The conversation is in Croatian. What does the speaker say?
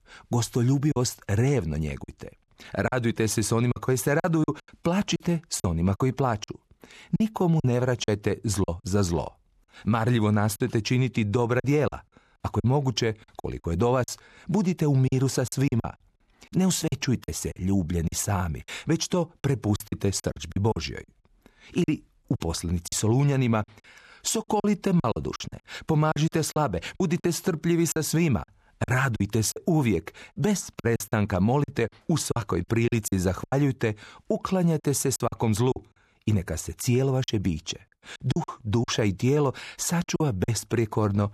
Gostoljubivost revno njegujte. Radujte se s onima koji se raduju, plačite s onima koji plaću. Nikomu ne vraćajte zlo za zlo. Marljivo nastojte činiti dobra dijela. Ako je moguće, koliko je do vas, budite u miru sa svima. Ne usvećujte se, ljubljeni sami, već to prepustite srđbi Božjoj. Ili u poslanici Solunjanima, sokolite malodušne, pomažite slabe, budite strpljivi sa svima. Radujte se uvijek, bez prestanka molite, u svakoj prilici zahvaljujte, uklanjajte se svakom zlu i neka se cijelo vaše biće, duh, duša i tijelo sačuva besprekorno